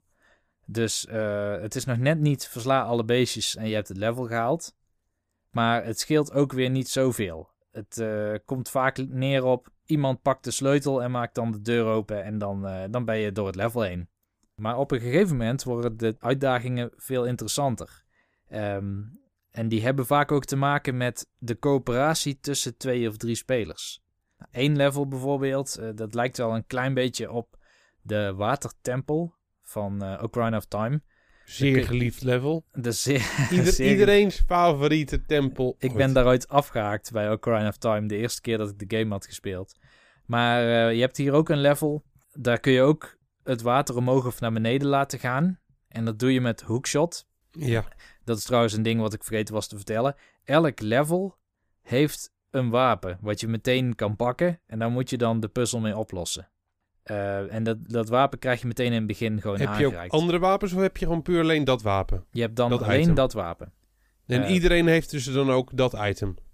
Dus uh, het is nog net niet versla alle beestjes en je hebt het level gehaald. Maar het scheelt ook weer niet zoveel. Het uh, komt vaak neer op... Iemand pakt de sleutel en maakt dan de deur open, en dan, uh, dan ben je door het level heen. Maar op een gegeven moment worden de uitdagingen veel interessanter. Um, en die hebben vaak ook te maken met de coöperatie tussen twee of drie spelers. Eén nou, level bijvoorbeeld, uh, dat lijkt wel een klein beetje op de Watertempel van uh, Ocarina of Time. Zeer geliefd level. Zeer, Ieder, zeer... Iedereen's favoriete tempel. Ik ooit. ben daar ooit afgehaakt bij Ocarina of Time, de eerste keer dat ik de game had gespeeld. Maar uh, je hebt hier ook een level, daar kun je ook het water omhoog of naar beneden laten gaan. En dat doe je met hoekshot. Ja, dat is trouwens een ding wat ik vergeten was te vertellen. Elk level heeft een wapen wat je meteen kan pakken. En daar moet je dan de puzzel mee oplossen. Uh, en dat, dat wapen krijg je meteen in het begin gewoon heb aangereikt. Heb je ook andere wapens of heb je gewoon puur alleen dat wapen? Je hebt dan dat alleen item. dat wapen. En uh, iedereen heeft dus dan ook dat item?